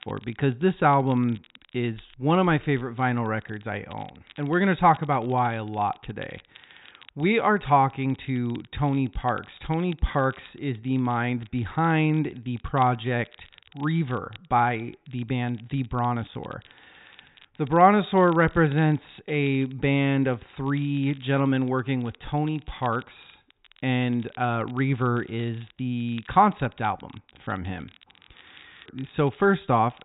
for it because this album is one of my favorite vinyl records i own and we're going to talk about why a lot today we are talking to tony parks tony parks is the mind behind the project reaver by the band the brontosaur the brontosaur represents a band of three gentlemen working with tony parks and uh, reaver is the concept album from him so first off